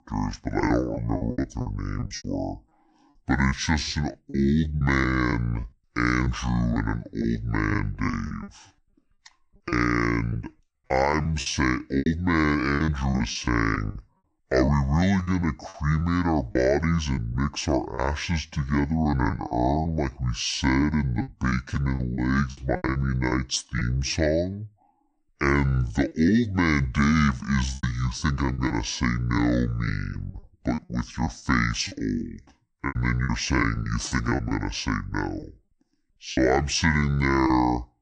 but I don't remember what their names were. But it's just an old man Andrew and an old man Dave. And I'm saying—old man Andrew is saying, are we really going to cremate our bodies and mix our ashes together in an urn like we said in the Bacon and Legs Miami Nights theme song? And the old man Dave is the "you think I'm gonna say no" meme, but with your face old. And then you're saying you think I'm gonna say no. So I'm sitting there